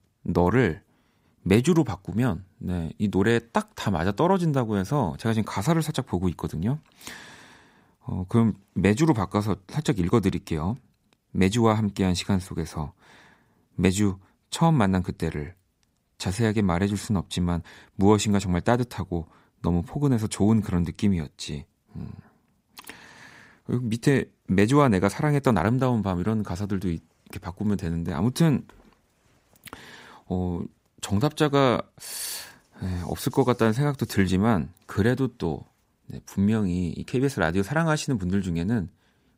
너를 매주로 바꾸면 네이 노래에 딱다 맞아 떨어진다고 해서 제가 지금 가사를 살짝 보고 있거든요. 어 그럼 매주로 바꿔서 살짝 읽어 드릴게요. 매주와 함께 한 시간 속에서 매주 처음 만난 그때를 자세하게 말해 줄순 없지만 무엇인가 정말 따뜻하고 너무 포근해서 좋은 그런 느낌이었지. 음. 밑에 매주와 내가 사랑했던 아름다운 밤 이런 가사들도 이렇게 바꾸면 되는데 아무튼 어 정답자가 없을 것 같다는 생각도 들지만 그래도 또네 분명히 이 KBS 라디오 사랑하시는 분들 중에는